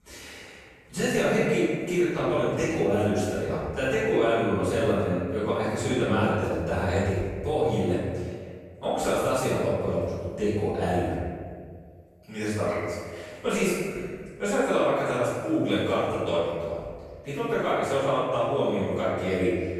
Sen sijaan Heki kirjoittaa paljon tekoälystä ja tämä tekoäly on sellainen, joka on ehkä syytä määritellä tähän heti pohjille. Onko sellaista asiaa loppujen kuin tekoäly? Mitä se tarkoittaa? No siis, jos ajatellaan vaikka tällaista Googlen karttatoimintoa, niin totta kai se osaa ottaa huomioon kaikki eri